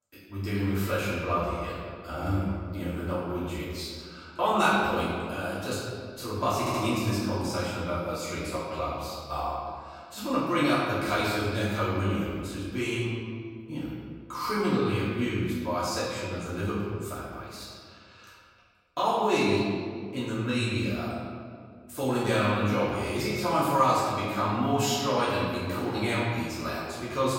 we're dealing with flesh and blood here. Uh, mm. You know, they're not widgets. On that point, uh, just sort of butting into this conversation about those three top clubs, I uh, just want to bring up the case of Neko Williams, who's being, you know, criminally abused by a section of the Liverpool fan base. Are we in the media? Falling down on the job here. Is it time for us to become more strident in calling out these louts? Because,